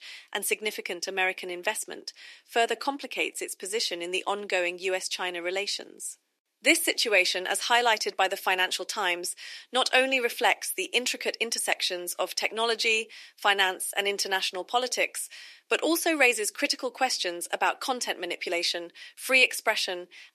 and significant American investment, further complicates its position in the ongoing US China relations. This situation, as highlighted by the Financial Times, not only reflects the intricate intersections of technology, finance, and international politics, but also raises critical questions about content manipulation, free expression,